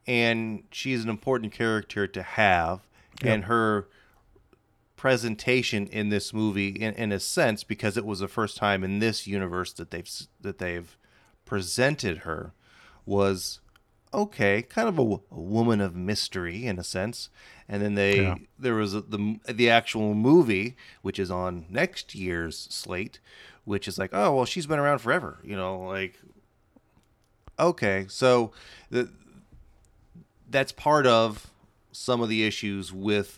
and she's an important character to have yep. and her presentation in this movie in, in a sense because it was the first time in this universe that they've that they've presented her was okay kind of a, a woman of mystery in a sense and then they yeah. there was the the actual movie which is on next year's slate which is like oh well she's been around forever you know like okay so the, that's part of some of the issues with